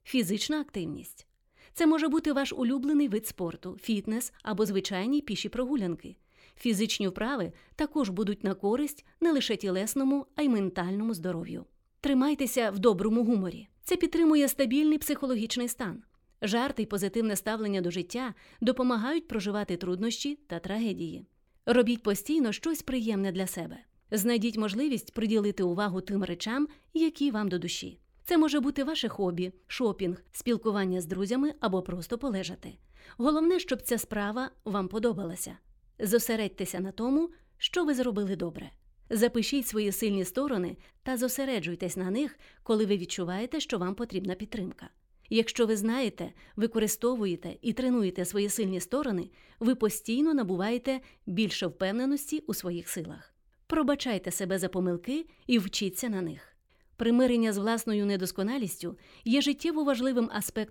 Фізична активність це може бути ваш улюблений вид спорту, фітнес або звичайні піші прогулянки. Фізичні вправи також будуть на користь не лише тілесному, а й ментальному здоров'ю. Тримайтеся в доброму гуморі. Це підтримує стабільний психологічний стан, жарти й позитивне ставлення до життя допомагають проживати труднощі та трагедії. Робіть постійно щось приємне для себе: знайдіть можливість приділити увагу тим речам, які вам до душі. Це може бути ваше хобі, шопінг, спілкування з друзями або просто полежати. Головне, щоб ця справа вам подобалася: Зосередьтеся на тому, що ви зробили добре. Запишіть свої сильні сторони та зосереджуйтесь на них, коли ви відчуваєте, що вам потрібна підтримка. Якщо ви знаєте, використовуєте і тренуєте свої сильні сторони, ви постійно набуваєте більше впевненості у своїх силах. Пробачайте себе за помилки і вчіться на них. Примирення з власною недосконалістю є життєво важливим